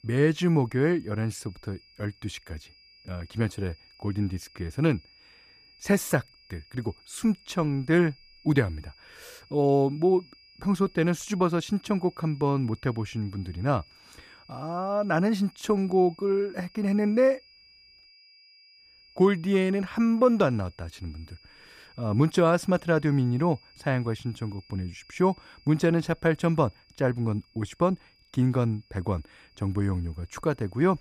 매주 목요일, 1 1시부터 12시까지, 어, 김현철의 골든디스크에서는 새싹들, 그리고 숨청들 우대합니다. 어, 뭐, 평소 때는 수줍어서 신청곡 한번 못 해보신 분들이나 아 나는 신청곡을 했긴 했는데 골디에는 한 번도 안 나왔다 하시는 분들 어, 문자와 스마트 라디오 미니로 사양과 신청곡 보내주십시오 문자는 샵 8000번 짧은 건 50원 긴건 100원 정보이용료가 추가 되고요